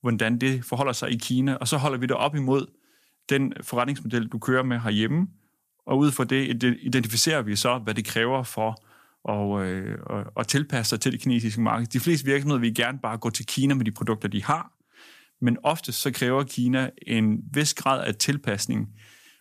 hvordan det forholder sig i Kina, og så holder vi det op imod den forretningsmodel, du kører med herhjemme, og ud fra det identificerer vi så, hvad det kræver for, og øh, og tilpasse sig til det kinesiske marked. De fleste virksomheder vil gerne bare gå til Kina med de produkter de har, men ofte så kræver Kina en vis grad af tilpasning.